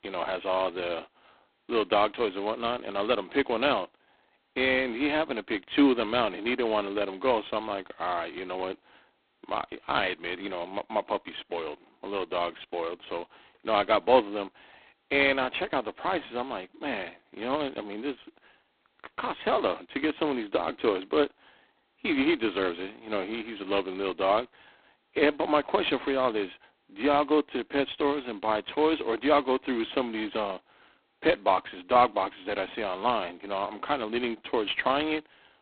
you know has all the little dog toys and whatnot. And I let him pick one out. And he happened to pick two of them out. And he didn't want to let them go. So I'm like, all right, you know what? My I admit, you know, my, my puppy's spoiled. My little dog's spoiled. So, you know, I got both of them. And I check out the prices. I'm like, man, you know, I mean, this costs hella to get some of these dog toys, but he he deserves it. You know, he, he's a loving little dog. And, but my question for y'all is. Do y'all go to the pet stores and buy toys or do y'all go through some of these uh, pet boxes, dog boxes that I see online? You know, I'm kind of leaning towards trying it,